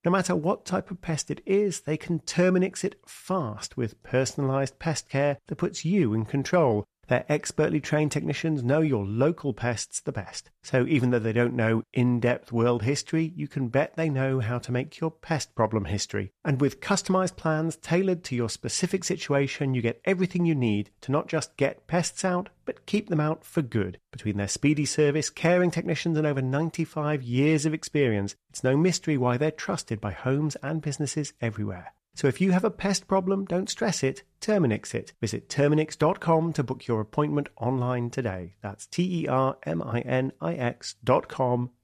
No matter what type of pest it is, they can Terminix it fast with personalized pest care that puts you in control. Their expertly trained technicians know your local pests the best. So even though they don't know in-depth world history, you can bet they know how to make your pest problem history. And with customised plans tailored to your specific situation, you get everything you need to not just get pests out, but keep them out for good. Between their speedy service, caring technicians, and over 95 years of experience, it's no mystery why they're trusted by homes and businesses everywhere. So, if you have a pest problem, don't stress it, Terminix it. Visit Terminix.com to book your appointment online today. That's T E R M I N I X.com